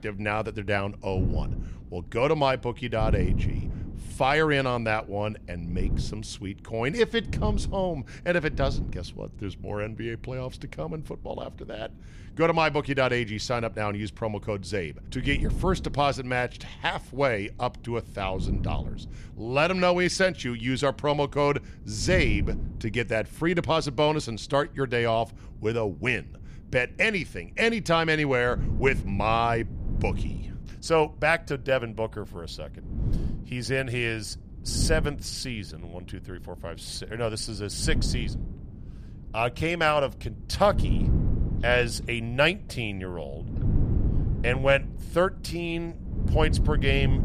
now that they're down 0-1. Well, go to mybookie.ag. Fire in on that one and make some sweet coin if it comes home. And if it doesn't, guess what? There's more NBA playoffs to come and football after that. Go to mybookie.ag, sign up now and use promo code Zabe to get your first deposit matched halfway up to a thousand dollars. Let them know we sent you. Use our promo code Zabe to get that free deposit bonus and start your day off with a win. Bet anything, anytime, anywhere with my bookie. So back to Devin Booker for a second. He's in his seventh season. One, two, three, four, five, six. No, this is his sixth season. Uh, came out of Kentucky as a 19-year-old and went 13 points per game